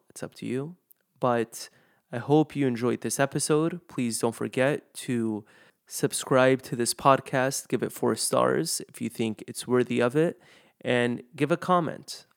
It's up to you. But I hope you enjoyed this episode. Please don't forget to subscribe to this podcast. Give it four stars if you think it's worthy of it. And give a comment